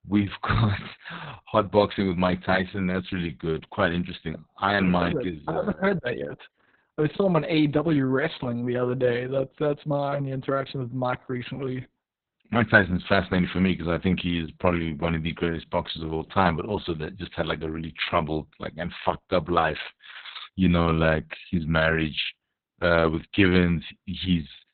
we've got hot boxing with Mike Tyson that's really good quite interesting Iron it Mike is it? I uh, haven't heard that yet I saw him on AEW wrestling the other day. That's that's my only interaction with Mike recently. Mike Tyson's fascinating for me because I think he is probably one of the greatest boxers of all time, but also that just had like a really troubled like and fucked up life. You know, like his marriage uh with Givens, his